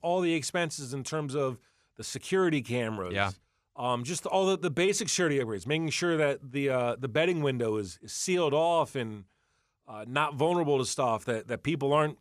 all the expenses in terms of the security cameras, yeah. um, just all the, the basic security upgrades, making sure that the uh, the betting window is, is sealed off and uh, not vulnerable to stuff that, that people aren't